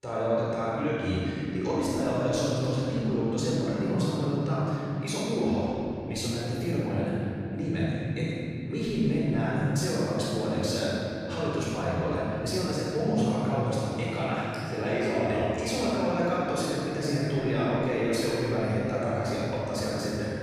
ja otetaan glögi, niin omistajaohjausosastolla on se pikkujoulutto semmoinen, että niillä on semmoinen tota, iso kulho, missä on näiden firmojen nimet. Et Mihin mennään seuraavaksi vuodeksi hallituspaikolle. Ja sieltä se pomo saa kauhasta ekana. Sillä ja, isolla kauhalla katsoa sitten, että mitä siihen tuli, ja okei, jos se ei ollut hyvä, niin heittää takaisin ja ottaa sieltä sitten